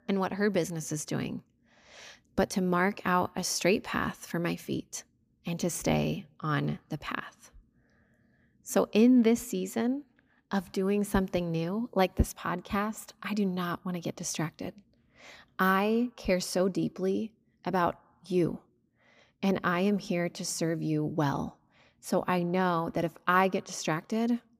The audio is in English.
and what her business is doing, but to mark out a straight path for my feet and to stay on the path. So, in this season of doing something new like this podcast, I do not want to get distracted. I care so deeply about you and I am here to serve you well. So, I know that if I get distracted,